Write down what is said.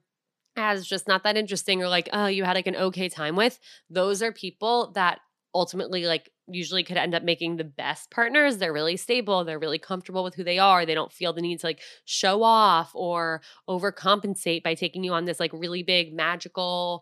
as just not that interesting or like, "Oh, you had like an okay time with." Those are people that ultimately like usually could end up making the best partners. They're really stable, they're really comfortable with who they are. They don't feel the need to like show off or overcompensate by taking you on this like really big, magical,